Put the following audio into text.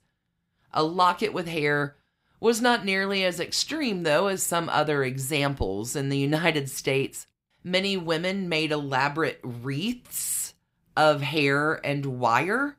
A locket with hair was not nearly as extreme, though, as some other examples in the United States. Many women made elaborate wreaths of hair and wire,